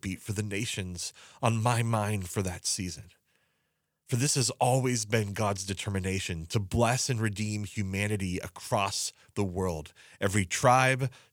for the nations on my mind for that season for this has always been god's determination to bless and redeem humanity across the world every tribe